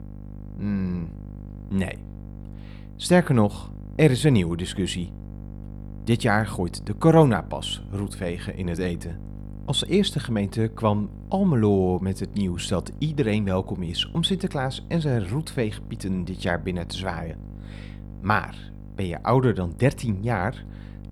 nee. Sterker nog, er is een nieuwe discussie. Dit jaar gooit de coronapas roetvegen in het eten. Als eerste gemeente kwam Almelo met het nieuws dat iedereen welkom is om Sinterklaas en zijn roetveegpieten dit jaar binnen te zwaaien. Maar ben je ouder dan 13 jaar,